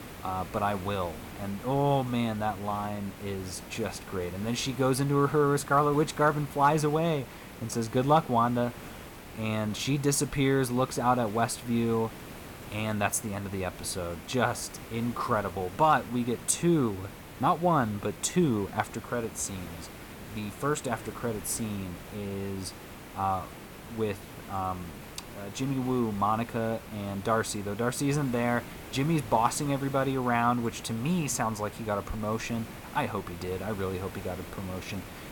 uh, but I will." And oh man, that line is just great. And then she goes into her Scarlet Witch garb and flies away and says, "Good luck, Wanda." And she disappears. Looks out at Westview. And that's the end of the episode. Just incredible. But we get two, not one, but two after credit scenes. The first after credit scene is uh, with. Um uh, Jimmy Woo, Monica, and Darcy. Though Darcy isn't there, Jimmy's bossing everybody around, which to me sounds like he got a promotion. I hope he did. I really hope he got a promotion.